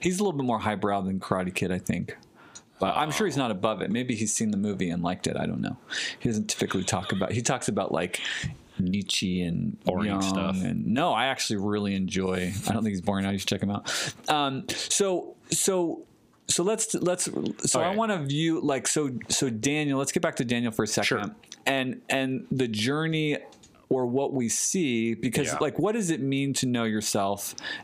He's a little bit more highbrow than Karate Kid, I think. But wow. I'm sure he's not above it. Maybe he's seen the movie and liked it. I don't know. He doesn't typically talk about. He talks about like Nietzsche and boring stuff. And, no, I actually really enjoy. I don't think he's boring. I just check him out. Um, so. So so let's let's so okay. I want to view like so so Daniel let's get back to Daniel for a second. Sure. And and the journey or what we see because yeah. like what does it mean to know yourself